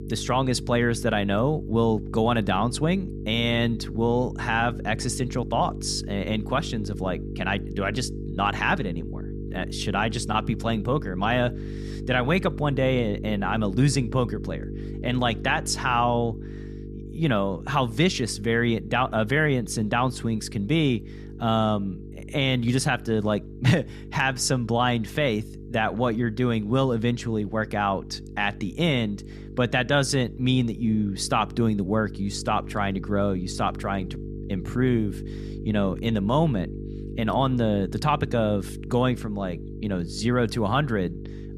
the strongest players that I know will go on a downswing and will have existential thoughts and questions of, like, can I, do I just not have it anymore? Should I just not be playing poker? Am I a, did I wake up one day and I'm a losing poker player? And like, that's how. You know how vicious variant down- uh, variants and downswings can be um and you just have to like have some blind faith that what you're doing will eventually work out at the end, but that doesn't mean that you stop doing the work you stop trying to grow you stop trying to improve you know in the moment and on the the topic of going from like you know zero to a hundred